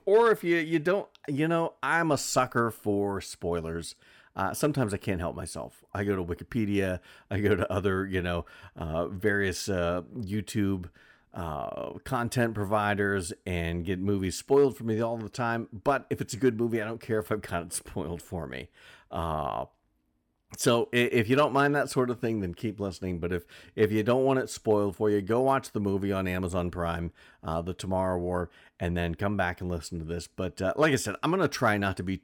Or if you, you don't, you know, I'm a sucker for spoilers. Uh, sometimes I can't help myself. I go to Wikipedia, I go to other, you know, uh, various uh YouTube uh, content providers and get movies spoiled for me all the time. But if it's a good movie, I don't care if I've got it spoiled for me. Uh so if you don't mind that sort of thing then keep listening but if, if you don't want it spoiled for you go watch the movie on amazon prime uh, the tomorrow war and then come back and listen to this but uh, like i said i'm going to try not to be